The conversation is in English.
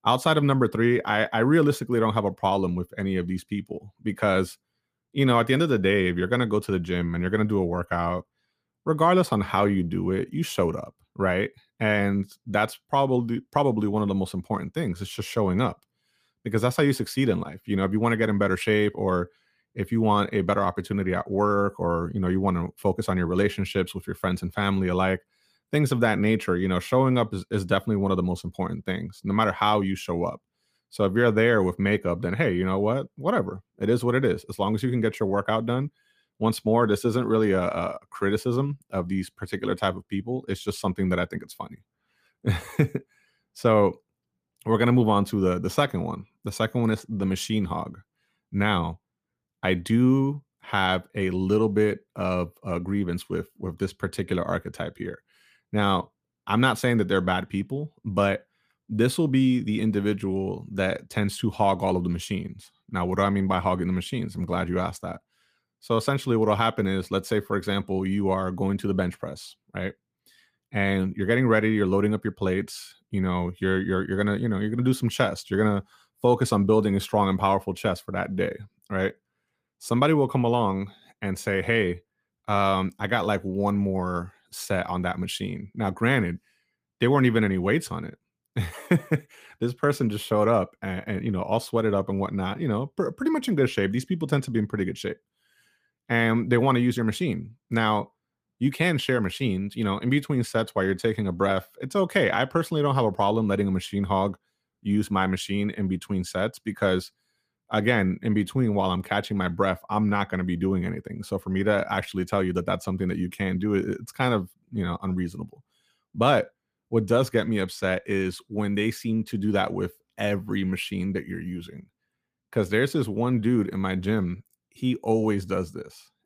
outside of number three i, I realistically don't have a problem with any of these people because you know at the end of the day if you're going to go to the gym and you're going to do a workout regardless on how you do it you showed up right and that's probably probably one of the most important things it's just showing up because that's how you succeed in life you know if you want to get in better shape or if you want a better opportunity at work or you know you want to focus on your relationships with your friends and family alike things of that nature you know showing up is, is definitely one of the most important things no matter how you show up so if you're there with makeup then hey you know what whatever it is what it is as long as you can get your workout done once more this isn't really a, a criticism of these particular type of people it's just something that i think it's funny so we're going to move on to the the second one the second one is the machine hog now i do have a little bit of a grievance with with this particular archetype here now i'm not saying that they're bad people but this will be the individual that tends to hog all of the machines now what do i mean by hogging the machines i'm glad you asked that so essentially what will happen is let's say for example you are going to the bench press right and you're getting ready you're loading up your plates you know you're you're, you're gonna you know you're gonna do some chest you're gonna focus on building a strong and powerful chest for that day right Somebody will come along and say, Hey, um, I got like one more set on that machine. Now, granted, there weren't even any weights on it. this person just showed up and, and, you know, all sweated up and whatnot, you know, pr- pretty much in good shape. These people tend to be in pretty good shape and they want to use your machine. Now, you can share machines, you know, in between sets while you're taking a breath. It's okay. I personally don't have a problem letting a machine hog use my machine in between sets because again in between while i'm catching my breath i'm not going to be doing anything so for me to actually tell you that that's something that you can do it's kind of you know unreasonable but what does get me upset is when they seem to do that with every machine that you're using because there's this one dude in my gym he always does this